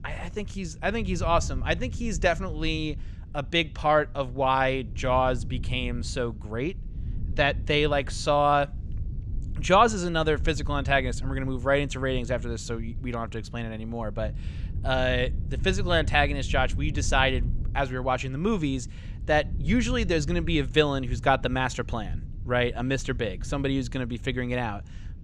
I, I think he's I think he's awesome. I think he's definitely a big part of why Jaws became so great. That they like saw Jaws is another physical antagonist, and we're gonna move right into ratings after this, so we don't have to explain it anymore. But uh, the physical antagonist, Josh, we decided as we were watching the movies. That usually there's gonna be a villain who's got the master plan, right? A Mr. Big, somebody who's gonna be figuring it out.